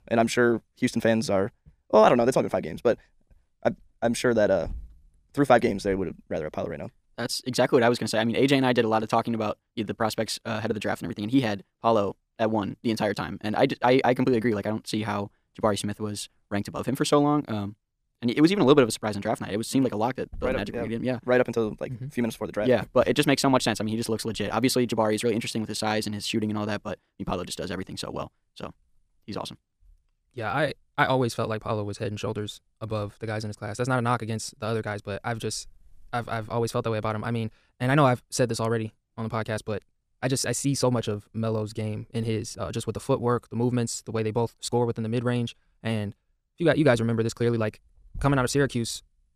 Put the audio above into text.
and I'm sure Houston fans are well, I don't know, that's only been 5 games, but I I'm sure that uh through 5 games they would have rather a Paolo right now. That's exactly what I was gonna say. I mean, AJ and I did a lot of talking about you know, the prospects ahead uh, of the draft and everything, and he had Paolo at one the entire time. And I, d- I-, I completely agree. Like, I don't see how Jabari Smith was ranked above him for so long. Um, and it was even a little bit of a surprise on draft night. It was seemed like a lock that the Magic gave him. Yeah, right up until like mm-hmm. a few minutes before the draft. Yeah, but it just makes so much sense. I mean, he just looks legit. Obviously, Jabari is really interesting with his size and his shooting and all that, but. I mean, Paolo just does everything so well, so he's awesome. Yeah i I always felt like Paolo was head and shoulders above the guys in his class. That's not a knock against the other guys, but I've just i've I've always felt that way about him. I mean, and I know I've said this already on the podcast, but I just I see so much of Melo's game in his uh, just with the footwork, the movements, the way they both score within the mid range, and you guys remember this clearly. Like, coming out of Syracuse,